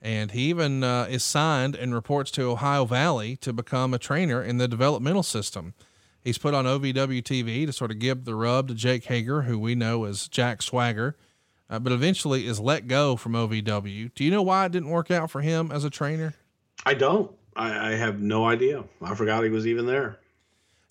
and he even uh, is signed and reports to Ohio Valley to become a trainer in the developmental system. He's put on OVW TV to sort of give the rub to Jake Hager, who we know as Jack Swagger, uh, but eventually is let go from OVW. Do you know why it didn't work out for him as a trainer? I don't. I, I have no idea. I forgot he was even there.